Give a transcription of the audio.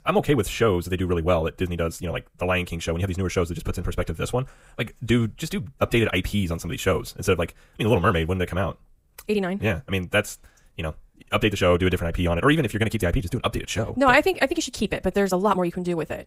I'm okay with shows that they do really well that Disney does, you know, like The Lion King show when you have these newer shows that just puts in perspective this one. Like do just do updated IPs on some of these shows instead of like, I mean, The Little Mermaid. When did it come out? Eighty nine. Yeah, I mean, that's you know, update the show, do a different IP on it, or even if you are going to keep the IP, just do an updated show. No, then. I think I think you should keep it, but there is a lot more you can do with it.